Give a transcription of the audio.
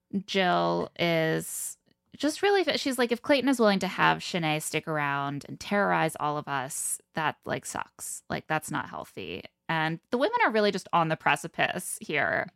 Jill is just really, she's like, if Clayton is willing to have Shanae stick around and terrorize all of us, that like sucks. Like, that's not healthy. And the women are really just on the precipice here